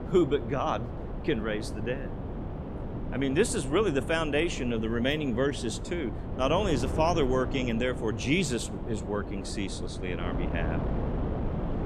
Who but God can raise the dead? I mean, this is really the foundation of the remaining verses, too. Not only is the Father working, and therefore Jesus is working ceaselessly in our behalf,